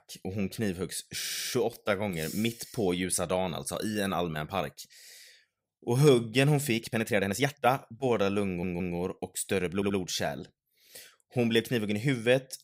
och hon knivhögs 28 gånger mitt på ljusa Dan, alltså i en allmän park. Och huggen hon fick penetrerade hennes hjärta, båda lungor och större blodkäll. Hon blev knivhuggen i huvudet,